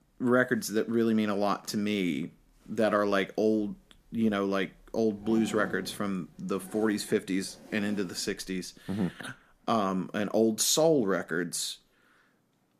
records that really mean a lot to me that are like old you know like old blues records from the 40s 50s and into the 60s mm-hmm. um and old soul records